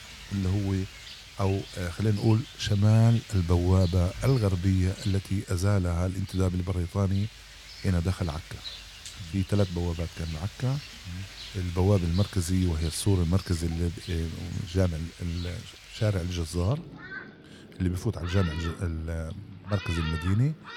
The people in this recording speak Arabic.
اللي هو او خلينا نقول شمال البوابه الغربيه التي ازالها الانتداب البريطاني حين دخل عكا في ثلاث بوابات كان لعكا البوابه المركزيه وهي الصوره المركزي جامع شارع الجزار اللي بيفوت على الجامع المركز المديني